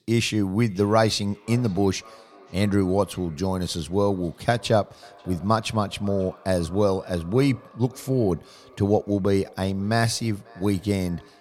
issue with the racing in the bush. Andrew Watts will join us as well. We'll catch up with much, much more as well as we look forward to what will be a massive weekend